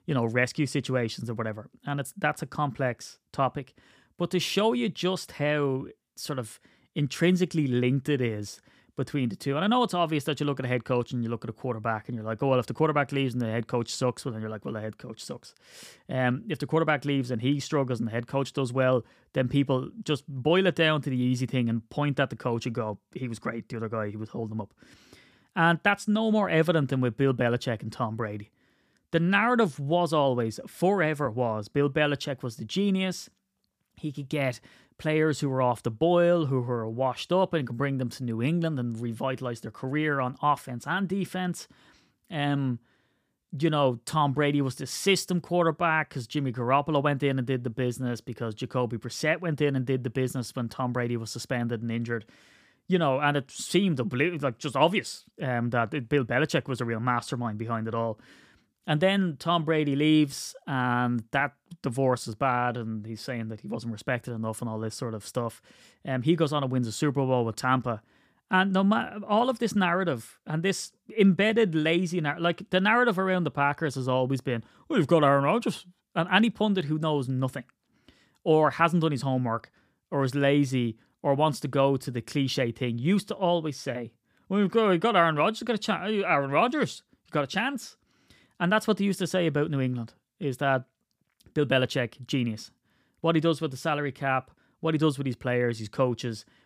you know rescue situations or whatever and it's that's a complex topic but to show you just how sort of intrinsically linked it is between the two. And I know it's obvious that you look at a head coach and you look at a quarterback and you're like, oh, well, if the quarterback leaves and the head coach sucks, well, then you're like, well, the head coach sucks. Um, if the quarterback leaves and he struggles and the head coach does well, then people just boil it down to the easy thing and point at the coach and go, he was great. The other guy, he was holding them up. And that's no more evident than with Bill Belichick and Tom Brady. The narrative was always, forever was, Bill Belichick was the genius. He could get players who were off the boil, who were washed up, and could bring them to New England and revitalise their career on offence and defence. Um, You know, Tom Brady was the system quarterback because Jimmy Garoppolo went in and did the business, because Jacoby Brissett went in and did the business when Tom Brady was suspended and injured. You know, and it seemed like just obvious um, that Bill Belichick was a real mastermind behind it all. And then Tom Brady leaves, and that. Divorce is bad, and he's saying that he wasn't respected enough, and all this sort of stuff. And um, he goes on and wins a Super Bowl with Tampa, and no matter, all of this narrative and this embedded lazy nar- like the narrative around the Packers has always been: we've well, got Aaron Rodgers. And any pundit who knows nothing or hasn't done his homework or is lazy or wants to go to the cliche thing he used to always say, "We've well, got we've got Aaron Rodgers, you've got a chance. Aaron Rodgers, you got a chance." And that's what they used to say about New England is that. Bill Belichick, genius. What he does with the salary cap, what he does with his players, his coaches,